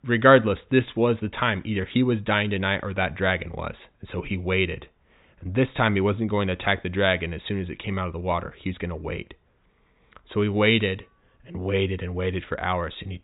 regardless this was the time either he was dying tonight or that dragon was and so he waited and this time he wasn't going to attack the dragon as soon as it came out of the water he's gonna wait so he waited and waited and waited for hours and he